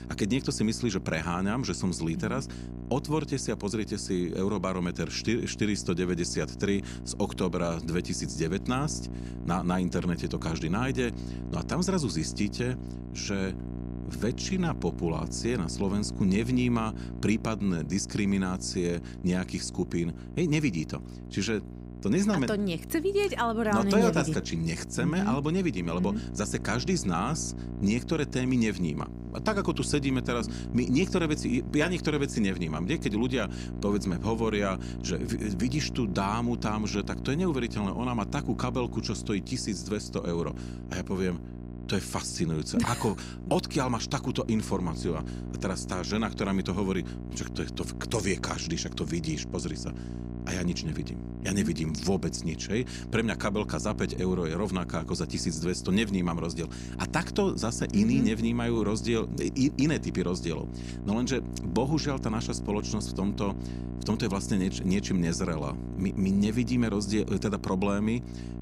A keď niekto si myslí, že preháňam, že som zlý uh-huh. teraz, otvorte si a pozrite si eurobarometer 493 z októbra 2019. Na, na internete to každý nájde. No a tam zrazu zistíte, že väčšina populácie na Slovensku nevníma prípadné diskriminácie nejakých skupín. Hej, nevidí to. Čiže to, neznáme... a to nechce vidieť, alebo reálne No To je nevidí. otázka, či nechceme mm-hmm. alebo nevidíme. Lebo mm-hmm. zase každý z nás niektoré témy nevníma. A tak ako tu sedíme teraz, my niektoré veci ja niektoré veci nevnímam. Nie, keď ľudia povedzme hovoria, že vidíš tú dámu tam, že tak to je neuveriteľné, ona má takú kabelku, čo stojí 1200 eur. A ja poviem. To je fascinujúce. Ako? Odkiaľ máš takúto informáciu a, a teraz tá žena, ktorá mi to hovorí, čak to je to, kto vie každý, však to vidíš, pozri sa. A ja nič nevidím. Ja nevidím vôbec nič. Hej? Pre mňa kabelka za 5 eur je rovnaká ako za 1200. Nevnímam rozdiel. A takto zase iní mm-hmm. nevnímajú rozdiel, iné typy rozdielov. No len, bohužiaľ tá naša spoločnosť v tomto v tomto je vlastne nieč, niečím nezrela. My, my nevidíme rozdiel, teda problémy,